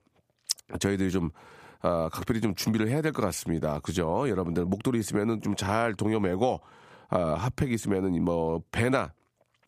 저희들이 좀 어, 각별히 좀 준비를 해야 될것 같습니다. 그죠? 여러분들 목도리 있으면좀잘 동여매고 어, 핫팩 있으면 뭐 배나